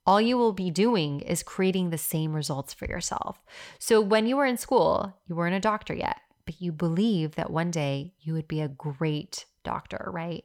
all you will be doing is creating the same results for yourself. So, when you were in school, you weren't a doctor yet, but you believed that one day you would be a great doctor, right?